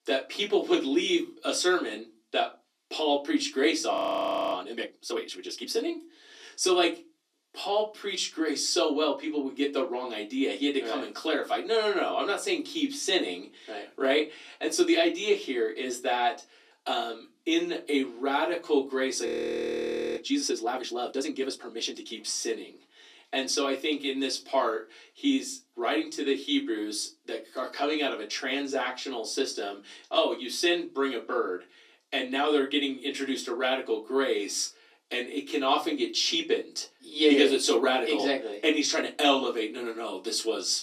that people would leave a sermon that Paul preached grace on and be like, so wait, should we just keep sinning? So, like, Paul preached grace so well, people would get the wrong idea. He had to right. come and clarify. No, no, no, no. I'm not saying keep sinning, right? right? And so, the idea here is that um In a radical grace, like Jesus's lavish love, doesn't give us permission to keep sinning. And so, I think in this part, he's writing to the Hebrews that are coming out of a transactional system. Oh, you sin, bring a bird. And now they're getting introduced to radical grace, and it can often get cheapened yeah, because yeah, it's, it's so a, radical. Exactly. And he's trying to elevate. No, no, no. This was